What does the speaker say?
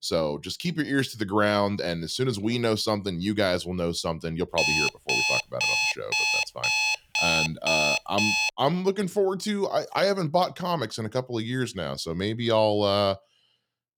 So, just keep your ears to the ground and as soon as we know something, you guys will know something. You'll probably hear it before we talk about it on the show, but that's fine. And uh I'm I'm looking forward to I I haven't bought comics in a couple of years now, so maybe I'll